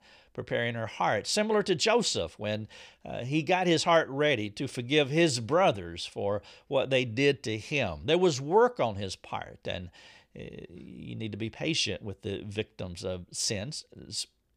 preparing her heart, similar to Joseph when uh, he got his heart ready to forgive his brothers for what they did to him. There was work on his part, and uh, you need to be patient with the victims of sins.